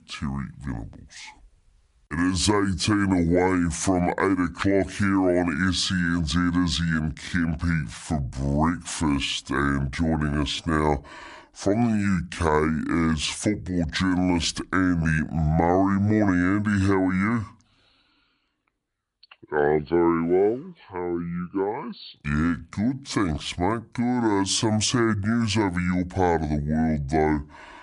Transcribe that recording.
Terry Venables. It is 18 away from 8 o'clock here on SENZ. Izzy and Kempi for breakfast. And joining us now from the UK is football journalist Andy Murray. Morning, Andy. How are you? I'm uh, very well. How are you guys? Yeah, good. Thanks, mate. Good. Uh, some sad news over your part of the world, though.